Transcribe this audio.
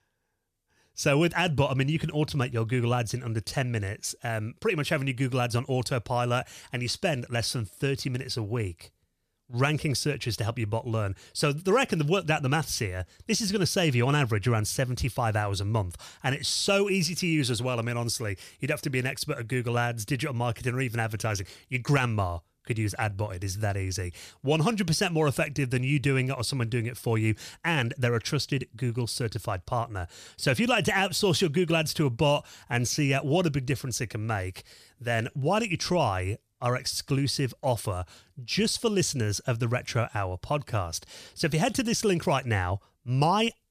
So with AdBot, I mean, you can automate your Google ads in under 10 minutes, um, pretty much having your Google ads on autopilot and you spend less than 30 minutes a week. Ranking searches to help your bot learn. So the reckon the worked out the maths here, this is going to save you on average around 75 hours a month, and it's so easy to use as well. I mean, honestly, you'd have to be an expert at Google Ads, digital marketing, or even advertising. Your grandma could use AdBot. It is that easy. 100% more effective than you doing it or someone doing it for you, and they're a trusted Google certified partner. So if you'd like to outsource your Google Ads to a bot and see what a big difference it can make, then why don't you try? Our exclusive offer just for listeners of the Retro Hour podcast. So, if you head to this link right now,